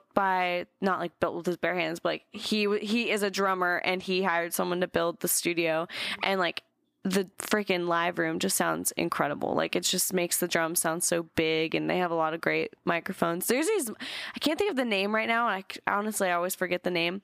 by, not like built with his bare hands, but like he he is a drummer and he hired someone to build the studio, and like the freaking live room just sounds incredible. Like it just makes the drums sound so big, and they have a lot of great microphones. There's these I can't think of the name right now. I honestly I always forget the name,